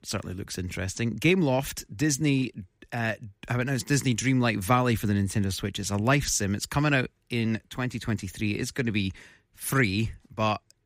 certainly looks interesting. game loft, disney, i don't know, it's disney Dreamlight valley for the nintendo switch. it's a life sim. it's coming out in 2023. it's going to be free, but